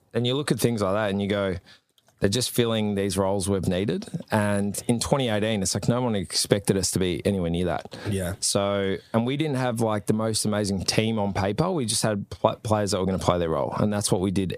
And you look at things like that and you go… They're just filling these roles we've needed, and in 2018, it's like no one expected us to be anywhere near that. Yeah. So, and we didn't have like the most amazing team on paper. We just had pl- players that were going to play their role, and that's what we did